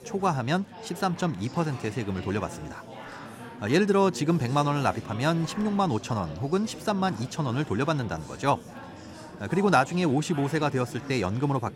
초과하면 13.2%의 세금을 돌려받습니다. 예를 들어 지금 100만 원을 납입하면 16만 5천 원 혹은 13만 2천 원을 돌려받는다는 거죠. 그리고 나중에 55세가 되었을 때 연금으로